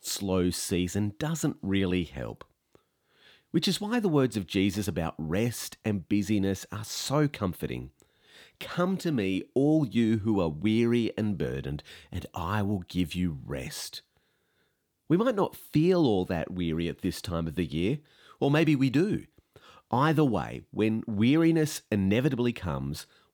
slow season doesn't really help. Which is why the words of Jesus about rest and busyness are so comforting. Come to me, all you who are weary and burdened, and I will give you rest. We might not feel all that weary at this time of the year, or maybe we do. Either way, when weariness inevitably comes,